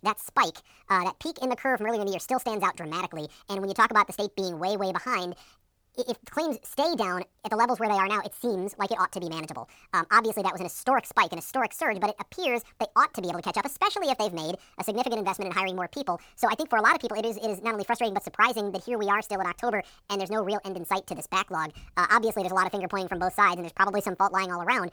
that spike, uh, that peak in the curve from earlier in the year still stands out dramatically. And when you talk about the state being way, way behind, if claims stay down at the levels where they are now, it seems like it ought to be manageable. Um, obviously, that was an historic spike, an historic surge, but it appears they ought to be able to catch up, especially if they've made a significant investment in hiring more people. So I think for a lot of people, it is it is not only frustrating but surprising that here we are still in October and there's no real end in sight to this backlog. Uh, obviously, there's a lot of finger pointing from both sides, and there's probably some fault lying all around.